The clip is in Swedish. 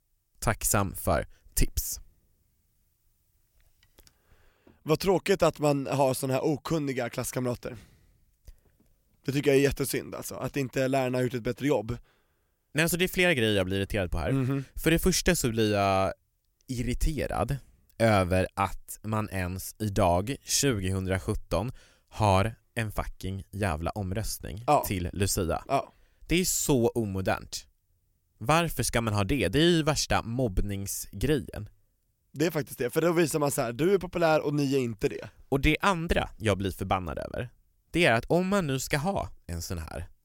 Tacksam för tips! Vad tråkigt att man har såna här okunniga klasskamrater. Det tycker jag är jättesynd alltså, att inte lära ut ett bättre jobb Nej alltså det är flera grejer jag blir irriterad på här. Mm-hmm. För det första så blir jag irriterad över att man ens idag, 2017, har en fucking jävla omröstning ja. till Lucia. Ja. Det är så omodernt. Varför ska man ha det? Det är ju värsta mobbningsgrejen. Det är faktiskt det, för då visar man så här, du är populär och ni är inte det. Och det andra jag blir förbannad över, det är att om man nu ska ha en sån här